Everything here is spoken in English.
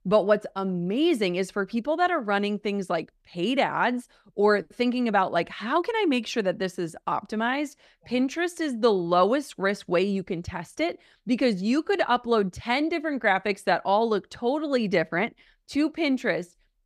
But what's amazing is for people that are running things like paid ads or thinking about, like, how can I make sure that this is optimized? Pinterest is the lowest risk way you can test it because you could upload 10 different graphics that all look totally different to Pinterest,